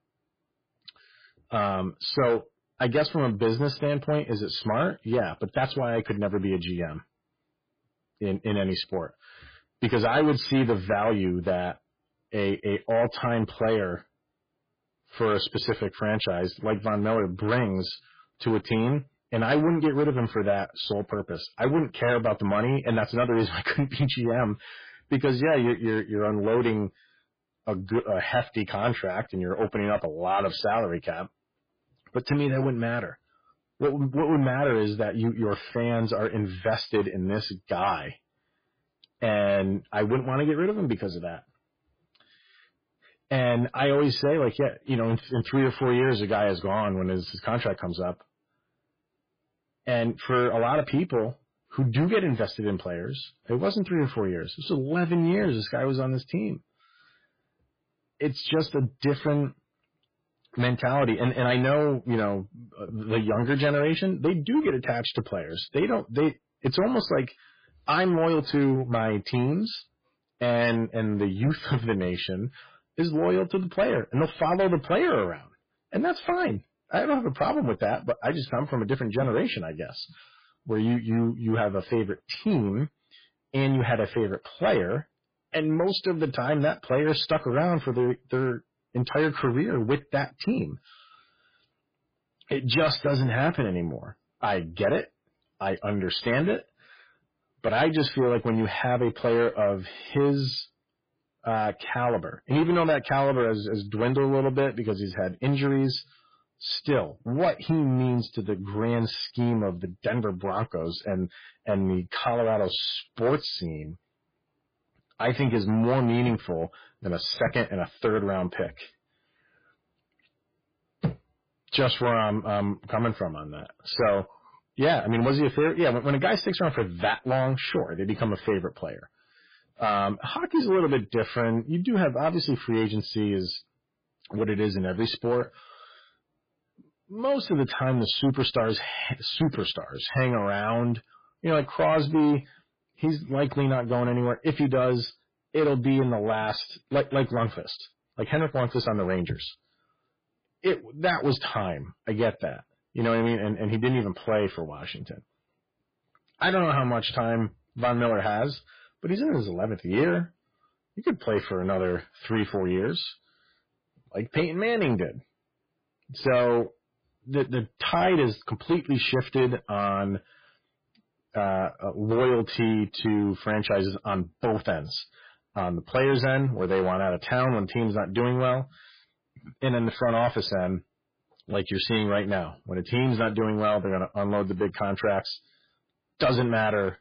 Um, so I guess from a business standpoint, is it smart? Yeah, but that's why I could never be a GM. In in any sport, because I would see the value that a a all time player. For a specific franchise like Von Miller brings to a team, and I wouldn't get rid of him for that sole purpose. I wouldn't care about the money, and that's another reason I couldn't be GM, because yeah, you're you're you're unloading a go- a hefty contract, and you're opening up a lot of salary cap. But to me, that wouldn't matter. What what would matter is that you your fans are invested in this guy, and I wouldn't want to get rid of him because of that and i always say like yeah you know in, th- in three or four years a guy has gone when his, his contract comes up and for a lot of people who do get invested in players it wasn't three or four years it was 11 years this guy was on this team it's just a different mentality and and i know you know the younger generation they do get attached to players they don't they it's almost like i'm loyal to my teams and and the youth of the nation is loyal to the player and they'll follow the player around and that's fine. I don't have a problem with that, but I just come from a different generation I guess where you you you have a favorite team and you had a favorite player and most of the time that player stuck around for their their entire career with that team. It just doesn't happen anymore. I get it. I understand it. But I just feel like when you have a player of his uh, caliber and even though that caliber has, has dwindled a little bit because he's had injuries still what he means to the grand scheme of the Denver Broncos and and the Colorado sports scene I think is more meaningful than a second and a third round pick just where I'm, I'm coming from on that so yeah I mean was he a favorite yeah when, when a guy sticks around for that long sure they become a favorite player um hockey's a little bit different. You do have obviously free agency is what it is in every sport. Most of the time the superstars ha- superstars hang around. You know like Crosby, he's likely not going anywhere. If he does, it'll be in the last like like Lundqvist. Like Henrik Lundqvist on the Rangers. It that was time. I get that. You know what I mean? And and he didn't even play for Washington. I don't know how much time Von Miller has. But he's in his eleventh year. He could play for another three, four years, like Peyton Manning did. So, the the tide has completely shifted on uh, uh, loyalty to franchises on both ends, on the players' end, where they want out of town when the teams not doing well, and in the front office end, like you're seeing right now, when a team's not doing well, they're going to unload the big contracts. Doesn't matter.